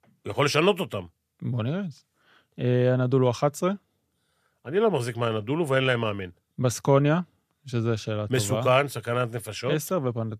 הוא יכול לשנות אותם. בוא נראה. הנדול הוא 11? אני לא מחזיק מהנדולו ואין להם מאמן. בסקוניה, שזו שאלה טובה. מסוכן, סכנת נפשות. עשר